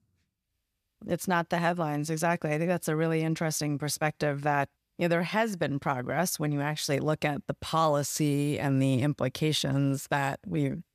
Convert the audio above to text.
it's not the headlines exactly i think that's a really interesting perspective that you know there has been progress when you actually look at the policy and the implications that we